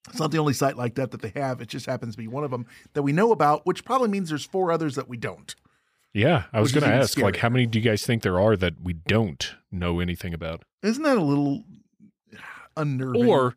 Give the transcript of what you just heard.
It's not the only site like that that they have. It just happens to be one of them that we know about, which probably means there is four others that we don't. Yeah, I was going to ask, like, how many do you guys think there are that we don't know anything about? Isn't that a little? Unnerving. Or,